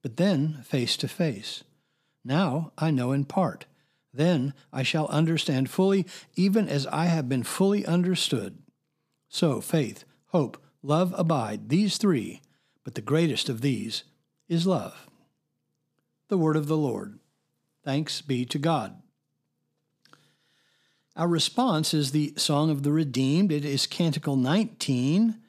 but then face to face. Now I know in part. Then I shall understand fully, even as I have been fully understood. So faith, hope, love abide, these three, but the greatest of these is love. The Word of the Lord. Thanks be to God. Our response is the Song of the Redeemed. It is Canticle 19,